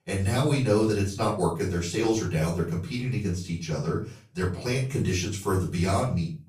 and now we know that it's not working their sales are down they're competing against each other their plant conditions for the beyond meat